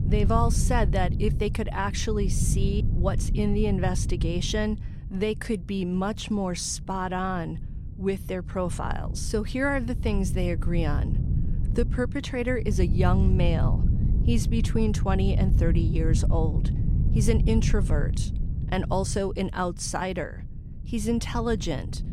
They've all said that if they could actually see what's in the investigation, they could be much more spot on with their profiles. So here are the things they agree on. The perpetrator is a young male. He's between 20 and 30 years old. He's an introvert and also an outsider. He's intelligent,